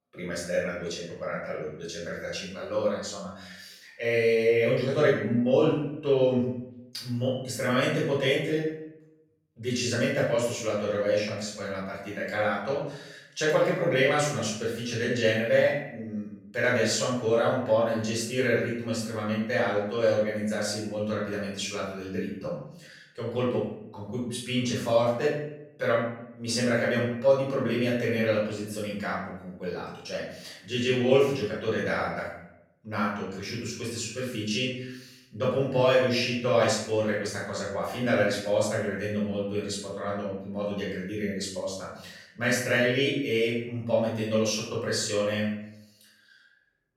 prima esterna a 240-235 allo- all'ora, insomma è un giocatore molto mo- estremamente potente, decisamente a posto sul lato del rovescio anche se poi nella partita è calato, c'è qualche problema su una superficie del genere, mh, per adesso ancora un po' nel gestire il ritmo estremamente alto e organizzarsi molto rapidamente sul lato del dritto che è un colpo con cui spinge forte, però mi sembra che abbia un po' di problemi a tenere la posizione in campo con quel lato. Cioè, JJ Wolf, giocatore da, da nato e cresciuto su queste superfici, dopo un po' è riuscito a esporre questa cosa qua, fin dalla risposta, aggredendo molto in risposta trovando il modo di aggredire in risposta Maestrelli e un po' mettendolo sotto pressione